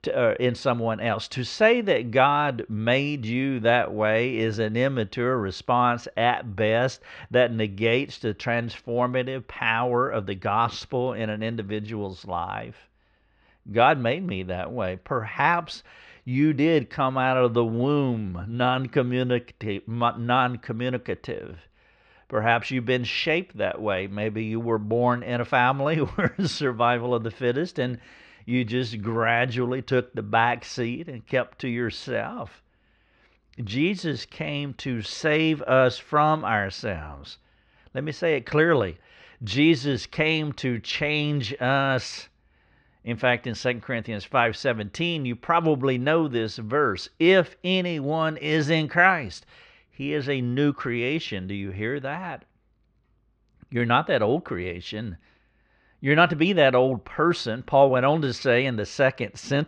to, uh, in someone else. To say that God made you that way is an immature response at best that negates the transformative power of the gospel in an individual's life. God made me that way. Perhaps you did come out of the womb non communicative perhaps you've been shaped that way maybe you were born in a family where survival of the fittest and you just gradually took the back seat and kept to yourself jesus came to save us from ourselves let me say it clearly jesus came to change us in fact in 2 corinthians 5.17 you probably know this verse if anyone is in christ he is a new creation do you hear that you're not that old creation you're not to be that old person paul went on to say in the second